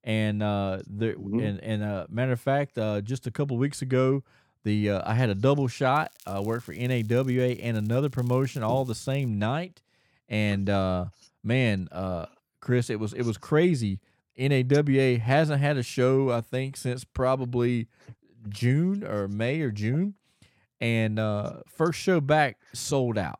and uh, the, mm-hmm. and, and uh, matter of fact, uh, just a couple of weeks ago, the uh, I had a double shot. I uh, worked for NAWA and another promotion all the same night, and uh, man, uh, Chris, it was it was crazy. NAWA hasn't had a show I think since probably june or may or june and uh first show back sold